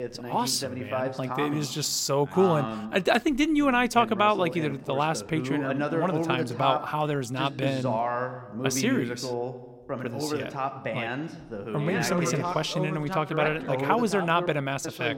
it's awesome, man! Like it is just so cool. And I, I think didn't you and I talk about like either the last Patreon or one of the times about how there has not been a series? for this yet like or maybe somebody sent a question in and we talked about it like how has there not been a mass